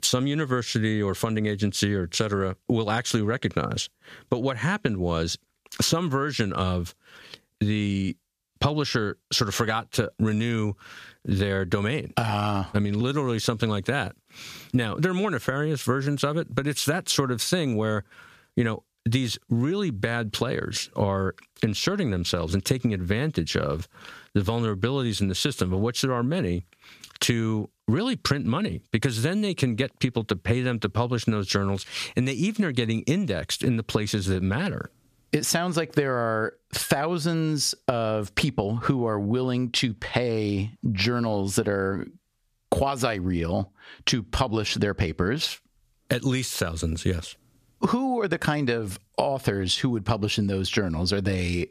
some university or funding agency or et cetera will actually recognize. But what happened was some version of the Publisher sort of forgot to renew their domain. Uh, I mean, literally, something like that. Now, there are more nefarious versions of it, but it's that sort of thing where, you know, these really bad players are inserting themselves and taking advantage of the vulnerabilities in the system, of which there are many, to really print money because then they can get people to pay them to publish in those journals. And they even are getting indexed in the places that matter. It sounds like there are. Thousands of people who are willing to pay journals that are quasi real to publish their papers—at least thousands, yes. Who are the kind of authors who would publish in those journals? Are they